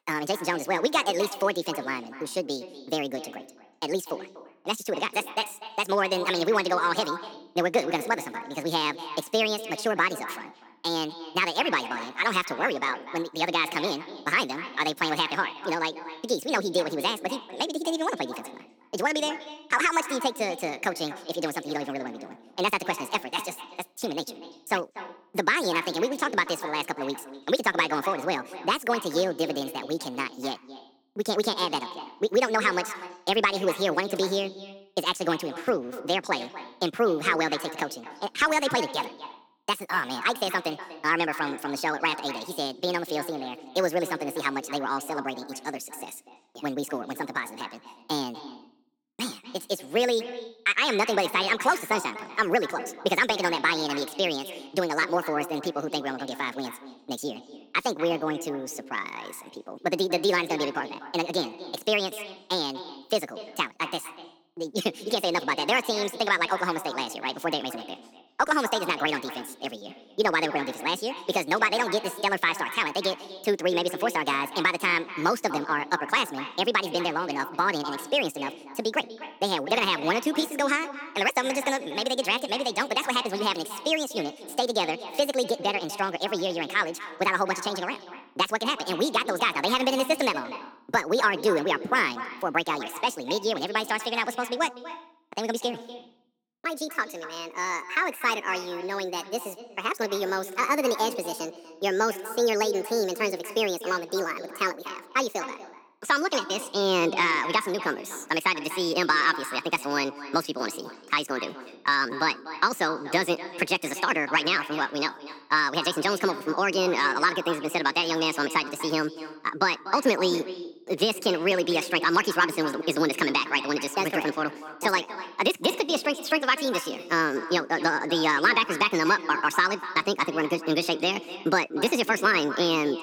um, and jason jones as well we've got at least four defensive linemen who should be very good to great at least four and that's just two of the guys that's that's that's more than i mean if we wanted to go all heavy then we're good we're going to smother somebody because we have experienced mature bodies up front and now that everybody's bought in i don't have to worry about when the, the other guys come in behind them are they playing with half their heart you know like geese we know he did what he was asked but he maybe he didn't even want to play defensive line did you want to be there how how much do you take to to coaching if you're doing something you don't even really want to be doing and that's not the question is effort that's just that's human nature so right. the buy-in I think and we we've talked about this for the last couple of weeks and we can talk about it going forward as well that's going to yield dividends that we cannot yet we can't we can't add that up yet we we don't know how much Everybody who is here, wanting to be here, is actually going to improve their play, improve how well they take to coaching, and how well they play together. That's oh man, Ike said something I remember from from the show right after a day. He said, "Being on the field, seeing there, it was really something to see how much they were all celebrating each other's success yeah. when we scored, when something positive happened, and man, it's it's really." I, I am nothing but excited. I'm close to sunshine pumping. I'm really close because I'm banking on that buy-in and the experience doing a lot more for us than people who think we're only gonna get five wins next year. I think we're going to surprise some people. But the D the D line is gonna be a big part of that. And again, experience and physical talent. Like this the you you can't say enough about that. There are teams, think about like Oklahoma State last year, right? Before Derek Mason went there. Oklahoma State is not great on defense every year. You know why they were great on defense last year, because nobody they don't get this stellar five-star talent. They get two, three, maybe some four-star guys. And by the time most of them are upperclassmen, everybody's been there long enough, bought in, and experienced enough to be great. They have they're gonna have one or two pieces go high. And the rest of them are just going to, maybe they get drafted, maybe they don't. But that's what happens when you have an experienced unit stay together, physically get better and stronger every year you're in college without a whole bunch of changing around. That's what can happen. And we've got those guys. Now, they haven't been in this system that long, but we are due and we are primed for a breakout year, especially mid year when everybody starts figuring out what's supposed to be what. I think we're going to be scary. My G, talk to me, man. Uh, how excited are you, knowing that this is perhaps going to be your most, uh, other than the edge position, your most senior laden team in terms of experience along the D line with the talent we have? How do you feel about it? So I'm looking at this, and uh, we got some newcomers. I'm excited to see Emba. Obviously, I think that's the one most people want to see how he's going to do. Um, but also doesn't. Project as a starter right now. From what we know, uh, we had Jason Jones come over from Oregon. Uh, a lot of good things have been said about that young man, so I'm excited to see him. Uh, but ultimately, this can really be a strength. Uh, Marquise Robinson was the, is the one that's coming back, right? The one that just went through from the portal. So, that's like uh, this, this could be a strength strength of our team this year. Um, you know, uh, the the uh linebackers backing them up are are solid. I think I think we're in a good in good shape there. But this is your first line, and